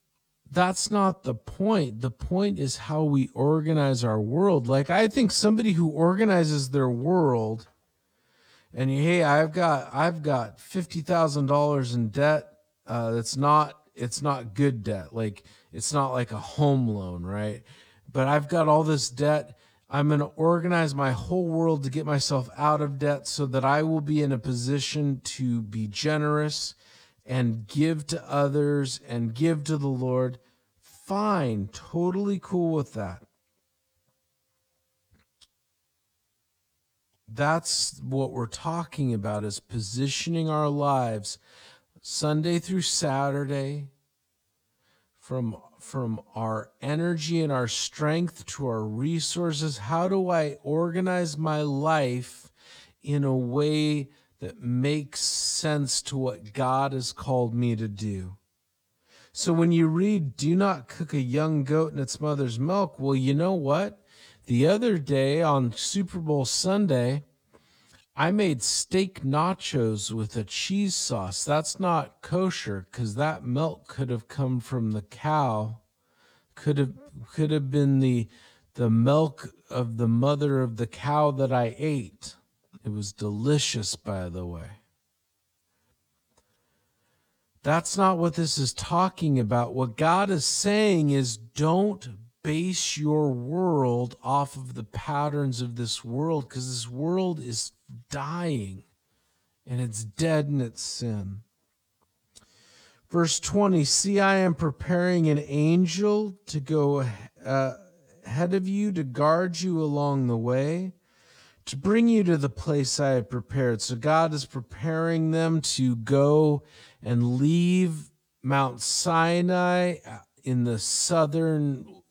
That's not the point. The point is how we organize our world. Like I think somebody who organizes their world, and hey, I've got I've got fifty thousand dollars in debt. Uh, it's not it's not good debt like it's not like a home loan right but i've got all this debt i'm going to organize my whole world to get myself out of debt so that i will be in a position to be generous and give to others and give to the lord fine totally cool with that that's what we're talking about is positioning our lives sunday through saturday from from our energy and our strength to our resources how do i organize my life in a way that makes sense to what god has called me to do so, when you read, do not cook a young goat in its mother's milk, well, you know what? The other day on Super Bowl Sunday, I made steak nachos with a cheese sauce. That's not kosher because that milk could have come from the cow, could have been the, the milk of the mother of the cow that I ate. It was delicious, by the way. That's not what this is talking about. What God is saying is don't base your world off of the patterns of this world because this world is dying and it's dead in its sin verse 20 see i am preparing an angel to go ahead of you to guard you along the way to bring you to the place i have prepared so god is preparing them to go and leave mount sinai in the southern